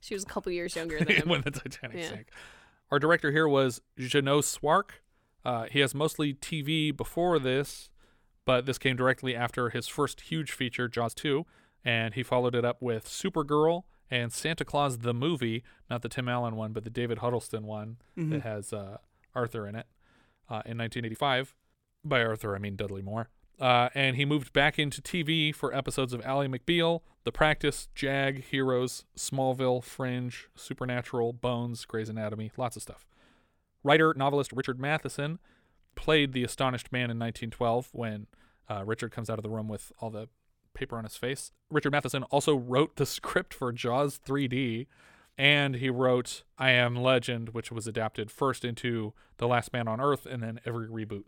She was a couple years younger than him. when the Titanic yeah. sank. Our director here was Jano Swark. Uh, he has mostly TV before this, but this came directly after his first huge feature *Jaws 2*, and he followed it up with *Supergirl*. And Santa Claus the movie, not the Tim Allen one, but the David Huddleston one mm-hmm. that has uh, Arthur in it, uh, in 1985. By Arthur, I mean Dudley Moore. Uh, and he moved back into TV for episodes of Ally McBeal, The Practice, Jag, Heroes, Smallville, Fringe, Supernatural, Bones, Grey's Anatomy, lots of stuff. Writer novelist Richard Matheson played the Astonished Man in 1912 when uh, Richard comes out of the room with all the paper on his face. Richard Matheson also wrote the script for Jaws 3D and he wrote I Am Legend which was adapted first into The Last Man on Earth and then every reboot